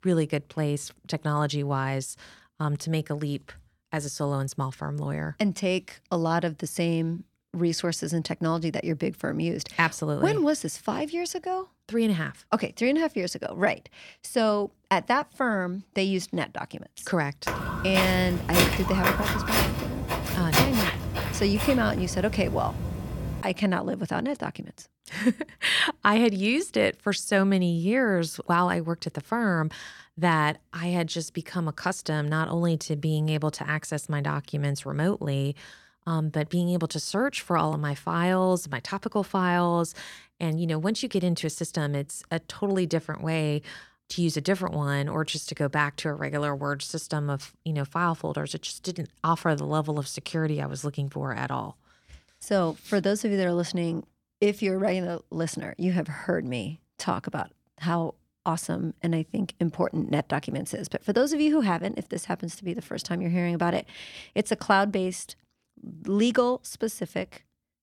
really good place technology wise um, to make a leap as a solo and small firm lawyer. And take a lot of the same resources and technology that your big firm used absolutely when was this five years ago three and a half okay three and a half years ago right so at that firm they used net documents correct and i did they have a practice management program why uh, no. not so you came out and you said okay well i cannot live without net documents i had used it for so many years while i worked at the firm that i had just become accustomed not only to being able to access my documents remotely um, but being able to search for all of my files my topical files and you know once you get into a system it's a totally different way to use a different one or just to go back to a regular word system of you know file folders it just didn't offer the level of security i was looking for at all so for those of you that are listening if you're a regular listener you have heard me talk about how awesome and i think important net documents is but for those of you who haven't if this happens to be the first time you're hearing about it it's a cloud-based legal specific